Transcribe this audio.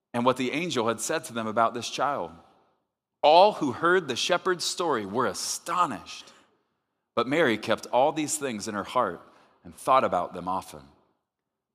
and what the angel had said to them about this child. All who heard the shepherd's story were astonished, but Mary kept all these things in her heart and thought about them often.